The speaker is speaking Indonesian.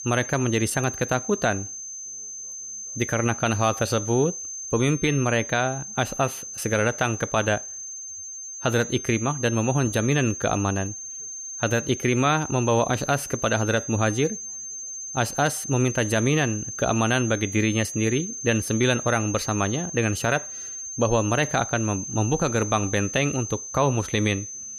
mereka menjadi sangat ketakutan. Dikarenakan hal tersebut, pemimpin mereka asas segera datang kepada Hadrat Ikrimah dan memohon jaminan keamanan. Hadrat Ikrimah membawa Ash'as kepada Hadrat Muhajir. Ash'as meminta jaminan keamanan bagi dirinya sendiri dan sembilan orang bersamanya dengan syarat bahwa mereka akan membuka gerbang benteng untuk kaum muslimin.